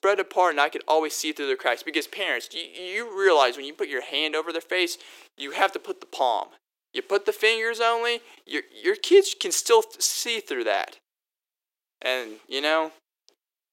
apart, and I could always see through the cracks. Because parents, you you realize when you put your hand over their face, you have to put the palm. You put the fingers only, your your kids can still see through that. And you know,